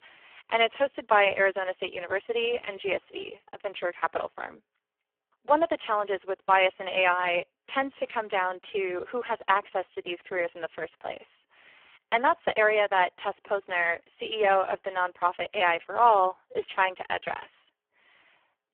And it's hosted by Arizona State University and GSV, a venture capital firm. One of the challenges with bias in AI tends to come down to who has access to these careers in the first place. And that's the area that Tess Posner, CEO of the nonprofit AI for All, is trying to address.